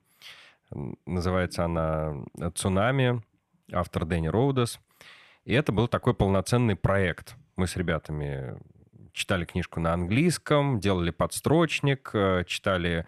Называется она «Цунами», автор Дэнни Роудес. И это был такой полноценный проект. Мы с ребятами читали книжку на английском, делали подстрочник, читали